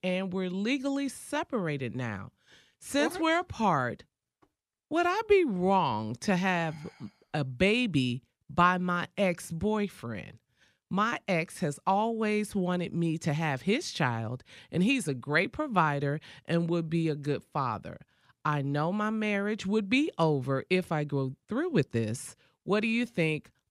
and we're legally separated now. Since what? we're apart, would I be wrong to have a baby by my ex boyfriend? My ex has always wanted me to have his child, and he's a great provider and would be a good father i know my marriage would be over if i go through with this what do you think